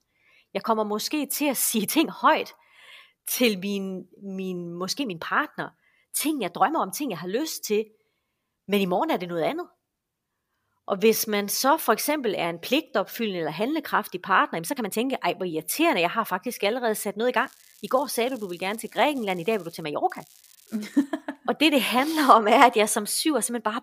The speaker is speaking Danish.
Jeg kommer måske til at sige ting højt til min, min, måske min partner. Ting, jeg drømmer om, ting, jeg har lyst til. Men i morgen er det noget andet. Og hvis man så for eksempel er en pligtopfyldende eller handlekraftig partner, jamen så kan man tænke, ej hvor irriterende, jeg har faktisk allerede sat noget i gang. I går sagde du, du vil gerne til Grækenland, i dag vil du til Mallorca. og det det handler om er, at jeg som syv er simpelthen bare